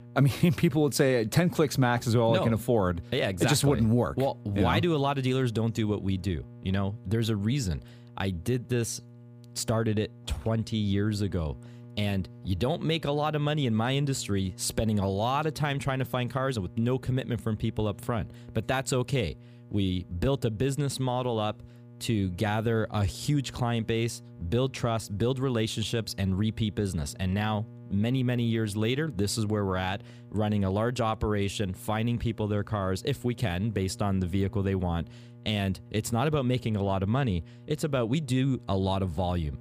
I mean people would say 10 clicks max is all no. I can afford. Yeah, exactly. It just wouldn't work. Well, why know? do a lot of dealers don't do what we do? You know, there's a reason. I did this started it 20 years ago and you don't make a lot of money in my industry spending a lot of time trying to find cars and with no commitment from people up front. But that's okay. We built a business model up to gather a huge client base, build trust, build relationships and repeat business. And now many many years later this is where we're at running a large operation finding people their cars if we can based on the vehicle they want and it's not about making a lot of money it's about we do a lot of volume